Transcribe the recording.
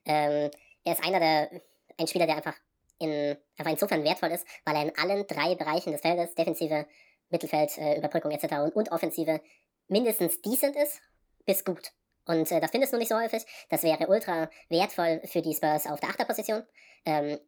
er ist einer, der ein Spieler, der einfach, in, einfach insofern wertvoll ist, weil er in allen drei Bereichen des Feldes, Defensive, Mittelfeld, äh, Überbrückung etc. Und, und Offensive, mindestens decent ist bis gut. Und äh, das findest du nicht so häufig. Das wäre ultra wertvoll für die Spurs auf der Achterposition. Ähm,